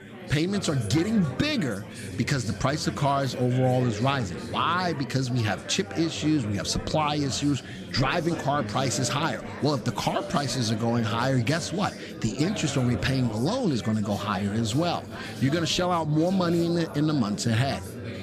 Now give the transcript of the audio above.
Payments are getting bigger because the price of cars overall is rising. Why? Because we have chip issues, we have supply issues, driving car prices higher. Well, if the car prices are going higher, guess what? The interest on repaying the loan is going to go higher as well. You're going to shell out more money in the, in the months ahead.